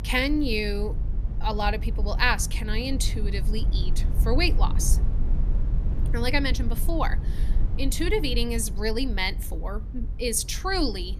can you? A lot of people will ask, can I intuitively eat for weight loss? And, like I mentioned before, intuitive eating is really meant for, is truly